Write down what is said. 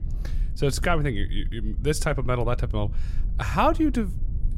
So it's got me thinking: you, you, this type of metal, that type of metal. How do you? De-